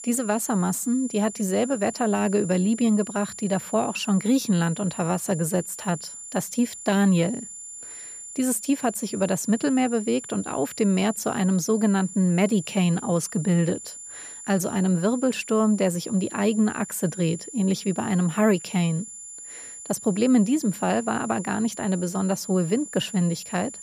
Diese Wassermassen, die hat dieselbe Wetterlage über Libyen gebracht, die davor auch schon Griechenland unter Wasser gesetzt hat, das Tief Daniel. Dieses Tief hat sich über das Mittelmeer bewegt und auf dem Meer zu einem sogenannten Medicane ausgebildet, also einem Wirbelsturm, der sich um die eigene Achse dreht, ähnlich wie bei einem Hurricane. Das Problem in diesem Fall war aber gar nicht eine besonders hohe Windgeschwindigkeit,